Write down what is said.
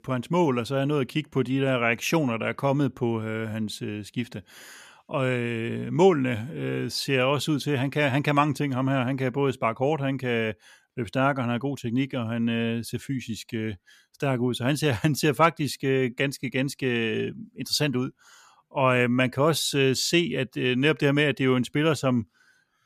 på hans mål, og så har jeg noget at kigge på de der reaktioner, der er kommet på uh, hans uh, skifte. Og øh, målene øh, ser også ud til, at han kan, han kan mange ting om ham her. Han kan både sparke kort, han kan løbe stærkt, og han har god teknik, og han øh, ser fysisk øh, stærk ud. Så han ser, han ser faktisk øh, ganske, ganske øh, interessant ud. Og øh, man kan også øh, se, at øh, netop det her med, at det er jo en spiller, som